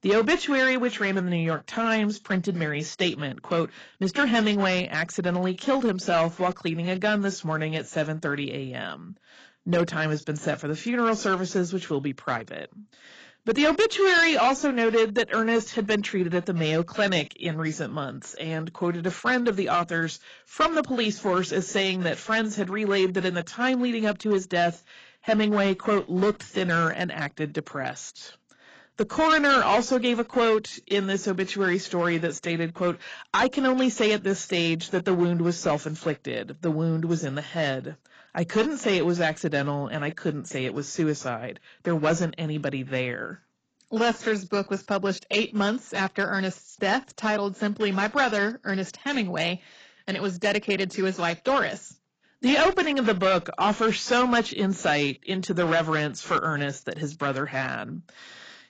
the obituary which ran in the new york times printed mary's statement quote mr hemingway accidentally killed himself while cleaning a gun this morning at 730 a.m no time has been set for the funeral services which will be private but the obituary also noted that ernest had been treated at the mayo clinic in recent months and quoted a friend of the author's from the police force as saying that friends had relayed that in the time leading up to his death hemingway quote looked thinner and acted depressed the coroner also gave a quote in this obituary story that stated, "Quote, I can only say at this stage that the wound was self-inflicted. The wound was in the head. I couldn't say it was accidental and I couldn't say it was suicide. There wasn't anybody there." Lester's book was published 8 months after Ernest's death, titled simply My Brother, Ernest Hemingway, and it was dedicated to his wife Doris. The opening of the book offers so much insight into the reverence for Ernest that his brother had.